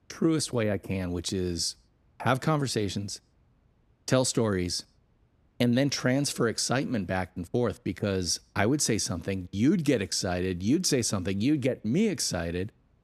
truest way I can, which is have conversations, tell stories, and then transfer excitement back and forth because I would say something, you'd get excited, you'd say something, you'd get me excited